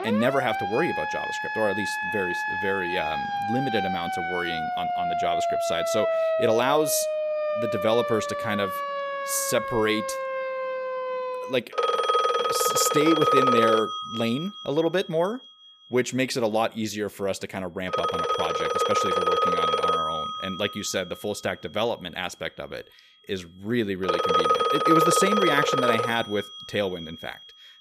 and never have to worry about JavaScript, or at least very, very um, limited amounts of worrying on, on the JavaScript side. So it allows the developers to kind of separate, like, stay within their lane a little bit more which makes it a lot easier for us to kind of ramp up on a project especially if we're working on it on our own and like you said the full stack development aspect of it is really really convenient it, it was the same reaction that i had with tailwind in fact